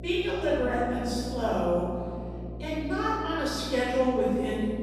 be deliberate and slow. And not on a schedule within